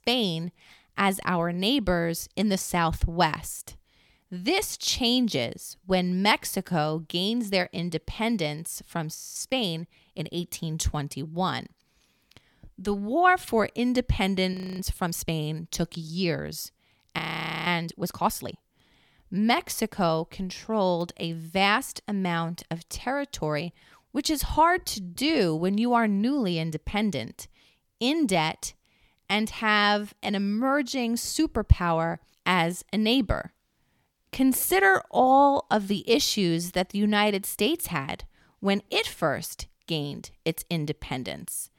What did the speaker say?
as our neighbors in the southwest. This changes when Mexico gains their independence from Spain in 1821. The war for independence from Spain took years and was costly. Mexico controlled a vast amount of territory, which is hard to do when you are newly independent, in debt, and have an emerging superpower as a neighbor. Consider all of the issues that the United States had when it first gained its independence.